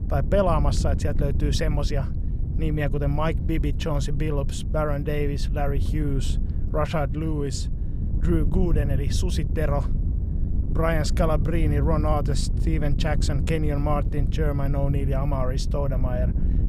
tai pelaamassa, sieltä löytyy semmosia nimiä kuten Mike Bibby, Chauncey Billups, Baron Davis, Larry Hughes, Rashad Lewis, Drew Gooden eli Susitero, Brian Scalabrini, Ron Artest, Steven Jackson, Kenyon Martin, Jermaine O'Neal ja Amari Stoudemire.